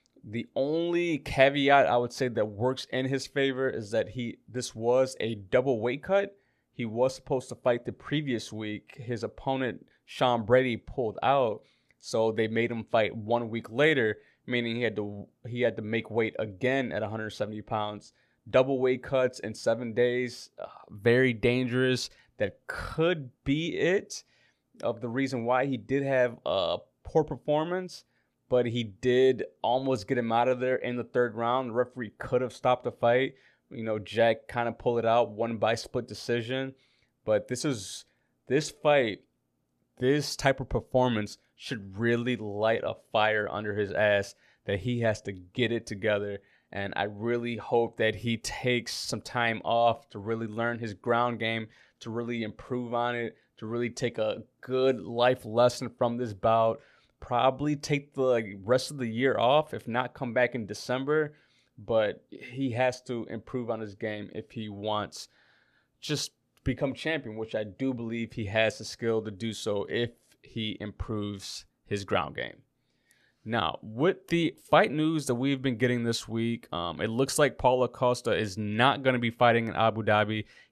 the only caveat i would say that works in his favor is that he this was a double weight cut he was supposed to fight the previous week his opponent sean brady pulled out so they made him fight one week later meaning he had to he had to make weight again at 170 pounds double weight cuts in seven days uh, very dangerous that could be it of the reason why he did have a poor performance but he did almost get him out of there in the third round the referee could have stopped the fight you know jack kind of pulled it out one by split decision but this is this fight this type of performance should really light a fire under his ass that he has to get it together and i really hope that he takes some time off to really learn his ground game to really improve on it to really take a good life lesson from this bout probably take the like, rest of the year off if not come back in december but he has to improve on his game if he wants just become champion which i do believe he has the skill to do so if he improves his ground game now with the fight news that we've been getting this week, um, it looks like Paula Costa is not going to be fighting in Abu Dhabi. He